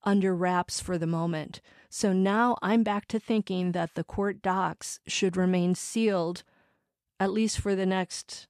under wraps for the moment. So, now I'm back to thinking that the court docs should remain sealed, at least for the next,